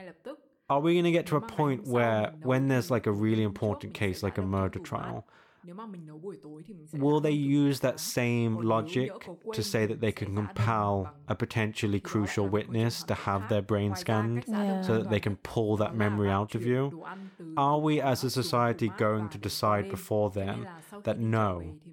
Are we going to get to a point where, when there's like a really important case, like a murder trial, will they use that same logic to say that they can compel a potentially crucial witness to have their brain scanned yeah. so that they can pull that memory out of you? Are we as a society going to decide before then that no,